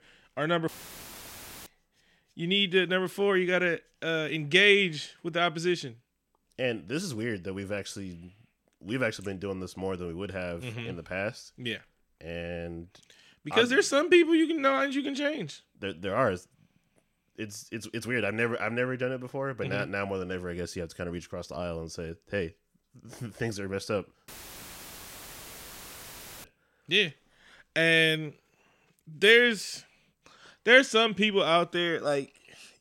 our number You need to number four. You gotta uh, engage with the opposition. And this is weird that we've actually we've actually been doing this more than we would have mm-hmm. in the past. Yeah. And because I'm, there's some people you can know and you can change. There, there are. It's, it's it's it's weird. I've never I've never done it before, but mm-hmm. now now more than ever, I guess you have to kind of reach across the aisle and say, hey, things are messed up. yeah. Yeah. And there's there's some people out there like